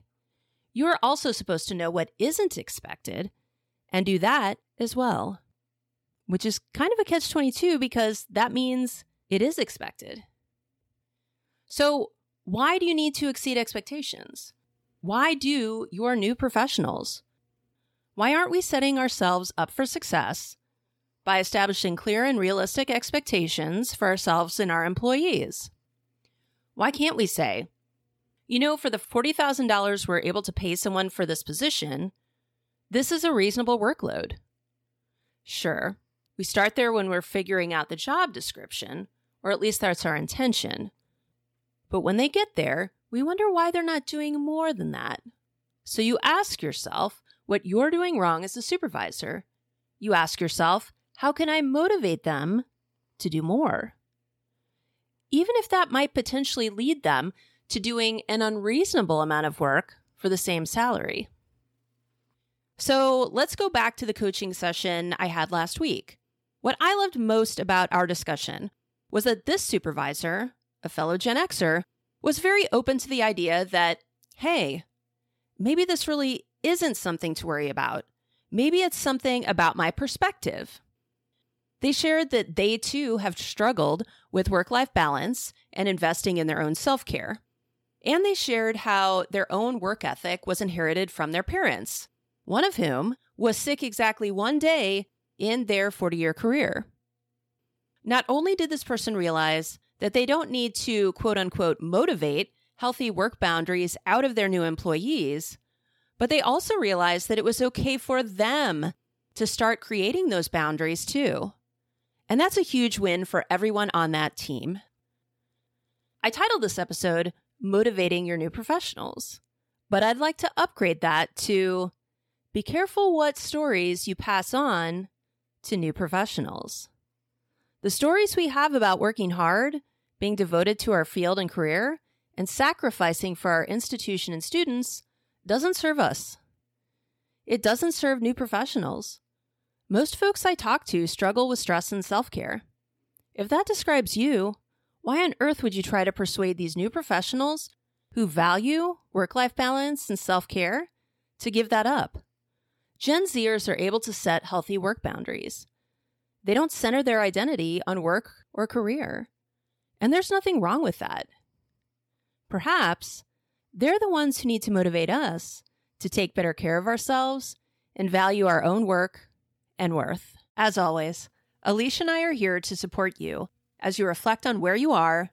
You're also supposed to know what isn't expected and do that as well, which is kind of a catch 22 because that means it is expected. So, why do you need to exceed expectations? Why do your new professionals? Why aren't we setting ourselves up for success by establishing clear and realistic expectations for ourselves and our employees? Why can't we say, you know, for the $40,000 we're able to pay someone for this position, this is a reasonable workload? Sure, we start there when we're figuring out the job description, or at least that's our intention, but when they get there, we wonder why they're not doing more than that. So you ask yourself what you're doing wrong as a supervisor. You ask yourself, how can I motivate them to do more? Even if that might potentially lead them to doing an unreasonable amount of work for the same salary. So let's go back to the coaching session I had last week. What I loved most about our discussion was that this supervisor, a fellow Gen Xer, was very open to the idea that, hey, maybe this really isn't something to worry about. Maybe it's something about my perspective. They shared that they too have struggled with work life balance and investing in their own self care. And they shared how their own work ethic was inherited from their parents, one of whom was sick exactly one day in their 40 year career. Not only did this person realize, That they don't need to quote unquote motivate healthy work boundaries out of their new employees, but they also realized that it was okay for them to start creating those boundaries too. And that's a huge win for everyone on that team. I titled this episode, Motivating Your New Professionals, but I'd like to upgrade that to Be careful what stories you pass on to new professionals. The stories we have about working hard. Being devoted to our field and career and sacrificing for our institution and students doesn't serve us. It doesn't serve new professionals. Most folks I talk to struggle with stress and self care. If that describes you, why on earth would you try to persuade these new professionals who value work life balance and self care to give that up? Gen Zers are able to set healthy work boundaries, they don't center their identity on work or career. And there's nothing wrong with that. Perhaps they're the ones who need to motivate us to take better care of ourselves and value our own work and worth. As always, Alicia and I are here to support you as you reflect on where you are